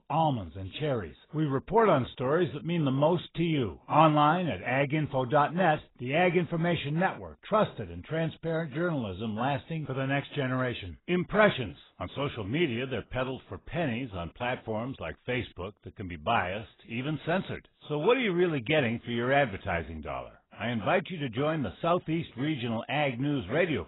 almonds, and cherries. We report on stories that mean the most to you. Online at aginfo.net, the Ag Information Network, trusted and transparent journalism lasting for the next generation. Impressions. On social media, they're peddled for pennies on platforms like Facebook that can be biased, even censored. So, what are you really getting for your advertising dollar? I invite you to join the Southeast Regional Ag News Radio